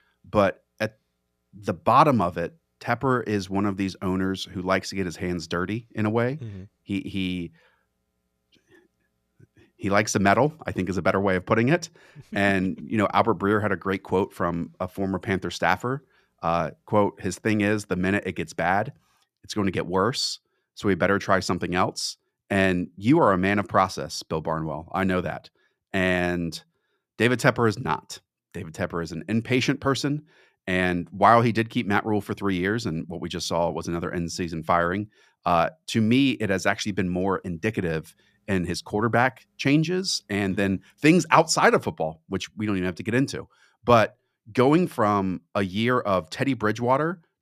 But at the bottom of it, Tepper is one of these owners who likes to get his hands dirty in a way. Mm-hmm. He, he he likes the metal, I think is a better way of putting it and you know Albert Breer had a great quote from a former Panther staffer uh, quote his thing is the minute it gets bad, it's going to get worse so we better try something else And you are a man of process, Bill Barnwell. I know that and David Tepper is not. David Tepper is an impatient person and while he did keep Matt Rule for 3 years and what we just saw was another end season firing uh to me it has actually been more indicative in his quarterback changes and then things outside of football which we don't even have to get into but going from a year of Teddy Bridgewater